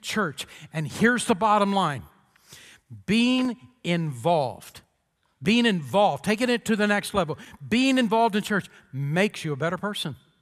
church and here's the bottom line being involved being involved taking it to the next level being involved in church makes you a better person